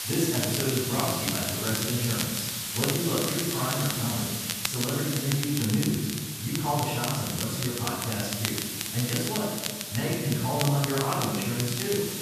This episode is brought to you by Progressive Insurance. Whether you love true crime or comedy, celebrity interviews or news, you call the shots on What's in Your Podcast queue. And guess what? Now, you can call them on your auto insurance too